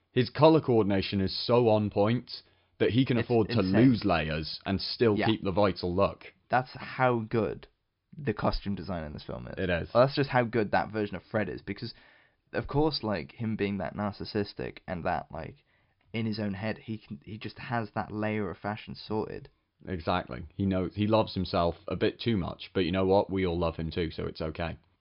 His colour coordination is so on point. That he can it's afford to insane. lose layers and still yeah. keep the vital look. That's how good the costume design in this film is. It is. Well, that's just how good that version of Fred is. Because, of course, like him being that narcissistic and that, like, in his own head, he can, he just has that layer of fashion sorted. Exactly. He knows he loves himself a bit too much, but you know what? We all love him too, so it's okay.